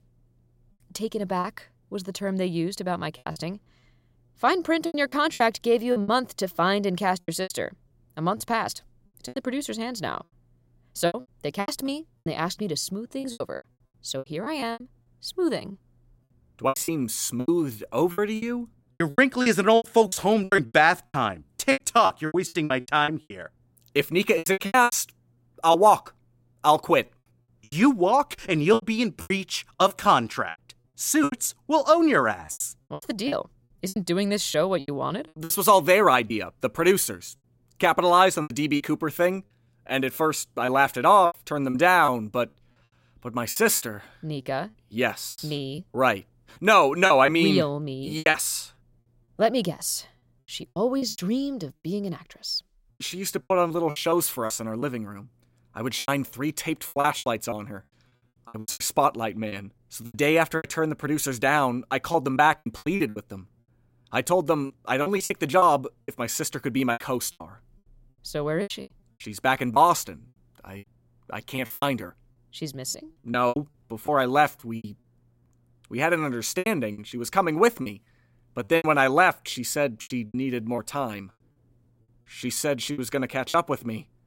taken aback, was the term they used about my casting. Fine print on your contract gave you a month to find and cast your sister. A month's passed. It's in the producer's hands now. So, they cast me, and they asked me to smooth things over. So here I am, smoothing. Do I seem smoothed over to you? Your wrinkly is an old folk's home during bath time. Tick-tock, you're wasting my time here. If Nika isn't cast, I'll walk. I'll quit. You walk and you'll be in breach of contract. Suits will own your ass. What's the deal? Isn't doing this show what you wanted? This was all their idea, the producers. Capitalized on the D.B. Cooper thing. And at first, I laughed it off, turned them down, but. But my sister. Nika. Yes. Me. Right. No, no, I mean. Real me. Yes. Let me guess. She always dreamed of being an actress. She used to put on little shows for us in our living room i would shine three taped flashlights on her. i was her spotlight man. so the day after i turned the producers down, i called them back and pleaded with them. i told them i'd only take the job if my sister could be my co star. so where is she? she's back in boston. I, I can't find her. she's missing. no. before i left we we had an understanding. she was coming with me. but then when i left, she said she needed more time. she said she was going to catch up with me.